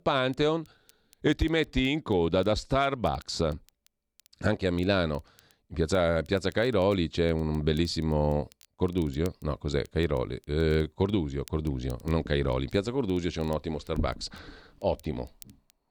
Pantheon, e ti metti in coda da Starbucks. Anche a Milano, in piazza, in piazza Cairoli, c'è un bellissimo... Cordusio? No cos'è Cairoli? Eh, Cordusio, Cordusio, non Cairoli. In piazza Cordusio c'è un ottimo Starbucks, ottimo.